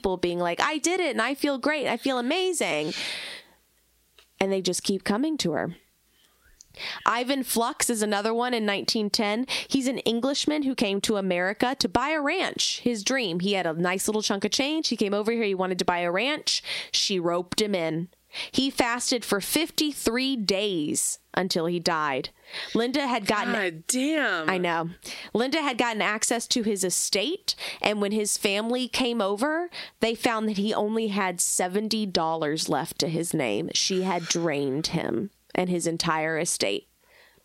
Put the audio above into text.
being like, I did it and I feel great. I feel amazing. And they just keep coming to her. Ivan Flux is another one in 1910. He's an Englishman who came to America to buy a ranch, his dream. He had a nice little chunk of change. He came over here. He wanted to buy a ranch. She roped him in. He fasted for 53 days until he died linda had gotten. God damn i know linda had gotten access to his estate and when his family came over they found that he only had seventy dollars left to his name she had drained him and his entire estate